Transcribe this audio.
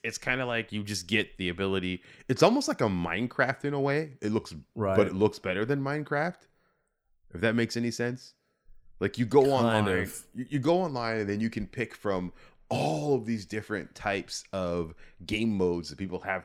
it's kind of like you just get the ability. It's almost like a Minecraft in a way. It looks, right. but it looks better than Minecraft. If that makes any sense, like you go kind online, you go online, and then you can pick from all of these different types of game modes that people